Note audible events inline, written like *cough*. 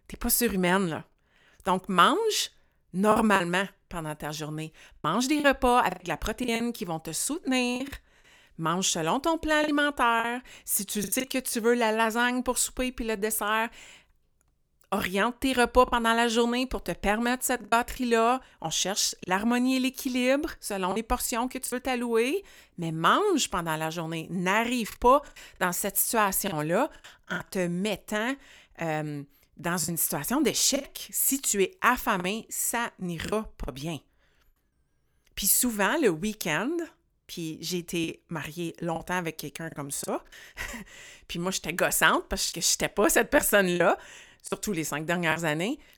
n'es pas surhumaine. Là. Donc, mange normalement. Pendant ta journée, mange des repas avec la protéine qui vont te soutenir. Mange selon ton plan alimentaire. Si tu sais que tu veux la lasagne pour souper puis le dessert, oriente tes repas pendant la journée pour te permettre cette gâterie-là. On cherche l'harmonie et l'équilibre selon les portions que tu veux t'allouer, mais mange pendant la journée. N'arrive pas dans cette situation-là en te mettant. Euh, dans une situation d'échec, si tu es affamé, ça n'ira pas bien. Puis souvent, le week-end, puis j'ai été mariée longtemps avec quelqu'un comme ça, *laughs* puis moi, j'étais gossante parce que je n'étais pas cette personne-là, surtout les cinq dernières années.